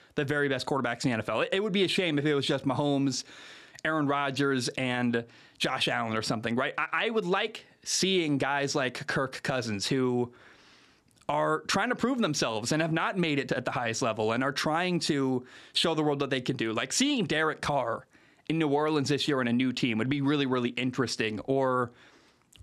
the very best quarterbacks in the NFL. It, it would be a shame if it was just Mahomes, Aaron Rodgers, and Josh Allen or something, right? I, I would like seeing guys like Kirk Cousins who are trying to prove themselves and have not made it at the highest level and are trying to show the world that they can do. Like seeing Derek Carr in New Orleans this year in a new team would be really, really interesting. Or